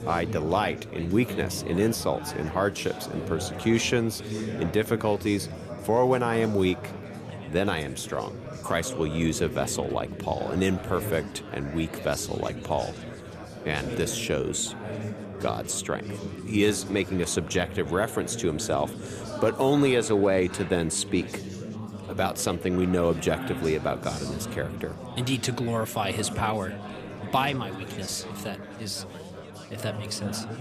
I delight in weakness, in insults, in hardships, in persecutions, in difficulties. For when I am weak, then I am strong. Christ will use a vessel like Paul, an imperfect and weak vessel like Paul. And this shows God's strength. He is making a subjective reference to himself, but only as a way to then speak about something we know objectively about God and his character. Indeed, to glorify his yeah. power by my weakness if that right. is if right. that makes sense.